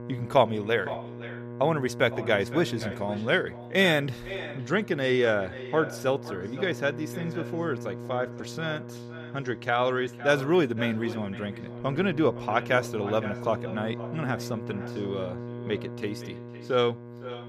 you can call me Larry." I want to respect the guy's wishes and call him Larry. And I'm drinking a uh, hard seltzer. Have you guys had these things before? It's like five percent, hundred calories. That's really the main reason why I'm drinking it. I'm gonna do a podcast at eleven o'clock at night. I'm gonna have something to uh, make it tasty. So,